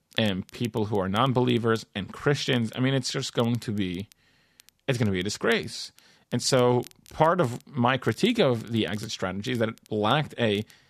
and people who are non-believers and christians i mean it's just going to be it's going to be a disgrace and so part of my critique of the exit strategy is that it lacked a